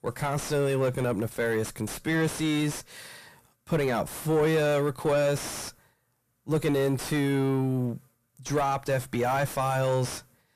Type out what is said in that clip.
We're constantly looking up nefarious conspiracies, putting out FOIA requests, looking into dropped FBI files.